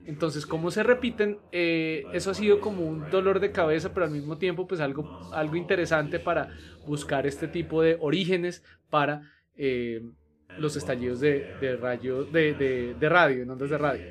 entonces como se repiten, eh, eso ha sido como un dolor de cabeza pero al mismo tiempo pues algo, algo interesante para buscar este tipo de orígenes para eh, los estallidos de, de radio de, de, de radio, en ondas de radio